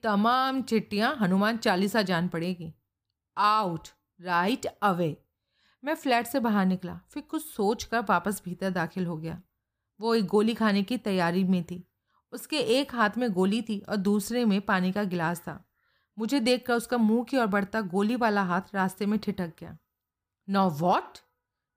तमाम चिट्टियाँ हनुमान चालीसा जान पड़ेगी आउट राइट अवे मैं फ्लैट से बाहर निकला फिर कुछ सोच कर वापस भीतर दाखिल हो गया वो एक गोली खाने की तैयारी में थी उसके एक हाथ में गोली थी और दूसरे में पानी का गिलास था मुझे देखकर उसका मुँह की ओर बढ़ता गोली वाला हाथ रास्ते में ठिठक गया नो वॉट